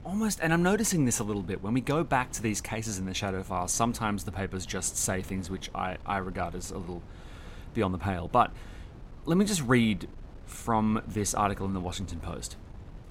almost, and I'm noticing this a little bit. When we go back to these cases in the shadow files, sometimes the papers just say things which I, I regard as a little. Beyond the pale. But let me just read from this article in the Washington Post.